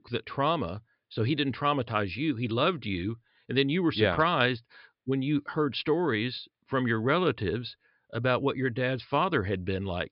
the trauma. So he didn't traumatize you. He loved you. And then you were surprised yeah when you heard stories from your relatives about what your dad's father had been